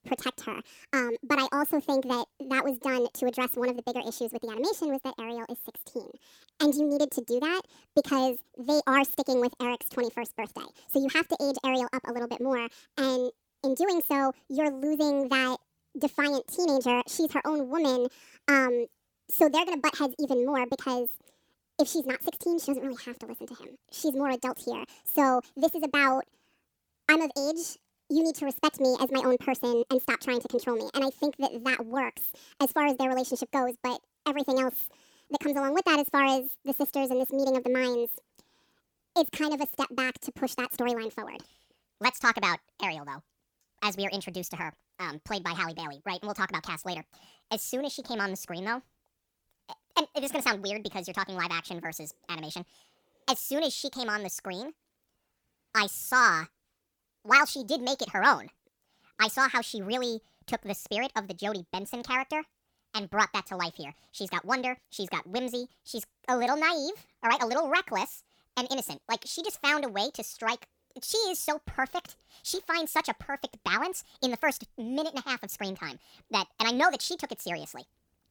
protect her. Um, but I also think that that was done to address one of the bigger issues with the animation was that ariel is 16 and you needed to do that because they are sticking with eric's 21st birthday so you have to age ariel up a little bit more and in doing so you're losing that defiant teenager she's her own woman um, so they're gonna butt heads even more because if she's not 16, she doesn't really have to listen to him. She's more adult here. So, this is about I'm of age. You need to respect me as my own person and stop trying to control me. And I think that that works as far as their relationship goes, but everything else that comes along with that, as far as the sisters and this meeting of the minds. It's kind of a step back to push that storyline forward. Let's talk about Ariel, though, as we are introduced to her, um, played by Halle Bailey, right? And we'll talk about cast later. As soon as she came on the screen, though, and this is going to sound weird because you're talking live action versus animation. As soon as she came on the screen, I saw. While she did make it her own, I saw how she really took the spirit of the Jodie Benson character and brought that to life here. She's got wonder, she's got whimsy, she's a little naive, all right, a little reckless and innocent. Like she just found a way to strike. She is so perfect. She finds such a perfect balance in the first minute and a half of screen time. That and I know that she took it seriously,